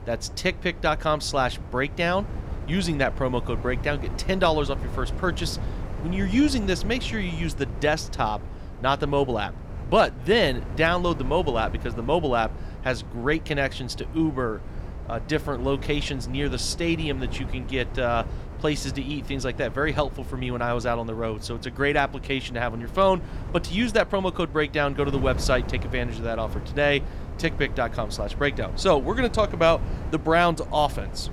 that's tickpick.com slash breakdown Using that promo code breakdown, get $10 off your first purchase. When you're using this, make sure you use the desktop, not the mobile app, but then download the mobile app because the mobile app has great connections to Uber. Uh, different locations near the stadium that you can get uh, places to eat things like that very helpful for me when i was out on the road so it's a great application to have on your phone but to use that promo code breakdown go to the website take advantage of that offer today tickpick.com breakdown so we're going to talk about the browns offense